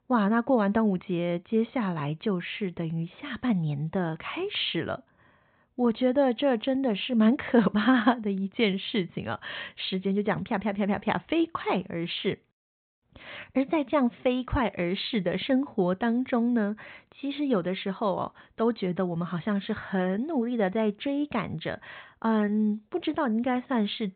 哇，那过完端午节，接下来就是等于下半年的开始了。我觉得这真的是蛮可怕的一件事情啊！时间就讲啪啪啪啪啪，飞快而逝。而在这样飞快而逝的生活当中呢，其实有的时候哦，都觉得我们好像是很努力的在追赶着，嗯，不知道应该算是